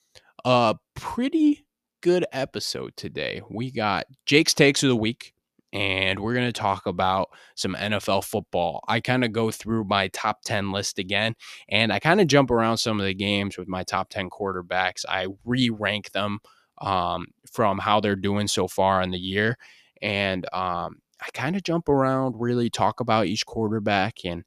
a pretty good episode today. We got Jake's Takes of the Week. And we're going to talk about some NFL football. I kind of go through my top 10 list again. And I kind of jump around some of the games with my top 10 quarterbacks. I re rank them um from how they're doing so far in the year and um I kind of jump around really talk about each quarterback and